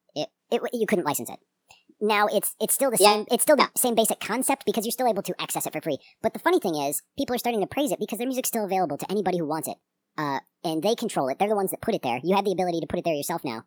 it it you couldn't license it. Now it's it's still the yeah. same. It's still the yeah. same basic concept because you're still able to access it for free. But the funny thing is, people are starting to praise it because their music's still available to anybody who wants it. Uh, and they control it. They're the ones that put it there. You have the ability to put it there yourself now